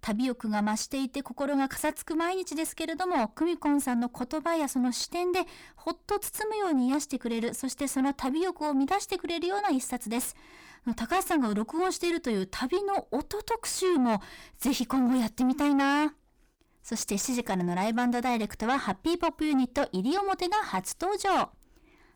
旅欲が増していて心がかさつく毎日ですけれども久美子さんの言葉やその視点でほっと包むように癒してくれるそしてその旅欲を乱してくれるような一冊です高橋さんが録音しているという「旅の音特集」もぜひ今後やってみたいなそして7時からのライブダイレクトはハッピーポップユニット「入り表が初登場